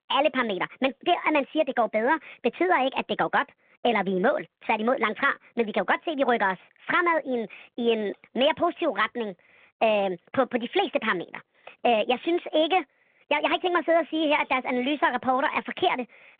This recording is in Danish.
alle parametre. Men det, at man siger, det går bedre, betyder ikke, at det går godt, eller vi er i mål. Tværtimod langt fra, men vi kan jo godt se, at vi rykker os fremad i en, i en mere positiv retning øh, på, på de fleste parametre. Jeg synes ikke. Jeg, jeg har ikke tænkt mig at sidde og sige her, at deres analyser og rapporter er forkerte.